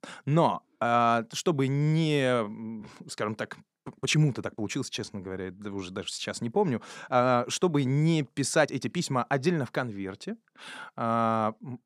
Но, чтобы не, скажем так, почему-то так получилось, честно говоря, я уже даже сейчас не помню, чтобы не писать эти письма отдельно в конверте.